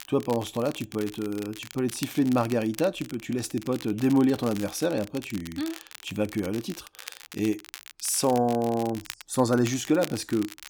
toi, pendant ce temps-là, tu peux aller te, tu peux aller te siffler une Margarita, tu peux, tu laisses tes potes démolir ton adversaire, et après, tu, mmh. tu vas accueillir le titre. Et, sans, sans aller jusque-là, parce que,